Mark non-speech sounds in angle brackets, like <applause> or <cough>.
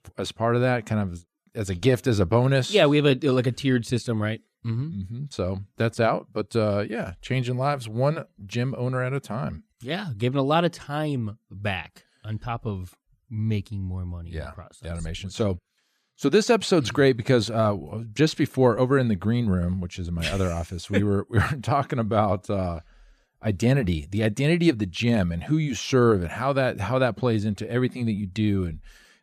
as part of that kind of as a gift as a bonus yeah we have a like a tiered system right mm-hmm. Mm-hmm. so that's out but uh, yeah changing lives one gym owner at a time yeah giving a lot of time back on top of making more money yeah, in the process the automation. so so this episode's great because uh, just before, over in the green room, which is in my other <laughs> office, we were we were talking about uh, identity, the identity of the gym, and who you serve, and how that how that plays into everything that you do, and